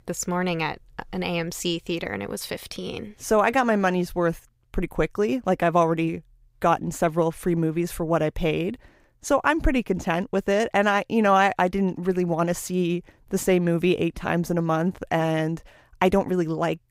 this morning at an AMC theater, and it was fifteen. So I got my money's worth. Pretty quickly. Like, I've already gotten several free movies for what I paid. So I'm pretty content with it. And I, you know, I, I didn't really want to see the same movie eight times in a month. And I don't really like